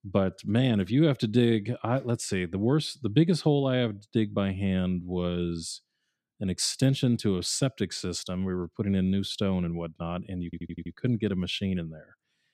But man, if you have to dig, I, let's see the worst, the biggest hole I have to dig by hand was an extension to a septic system. We were putting in new stone and whatnot, and you couldn't get a machine in there.